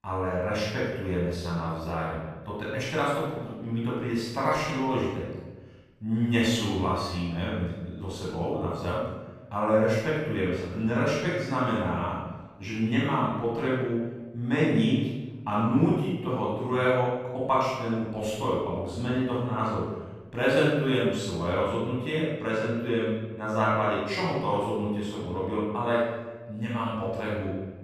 ale rešpektujeme sa navzájom. Toto, ešte raz to, mi to príde strašne dôležité. Nesúhlasíme medzi, so sebou navzájom, ale rešpektujeme sa. Ten rešpekt znamená, že nemám potrebu meniť a nútiť toho druhého k opačnému postoju alebo k zmene toho názoru. Prezentujem svoje rozhodnutie, prezentujem na základe čoho to rozhodnutie som urobil, ale nemám potrebu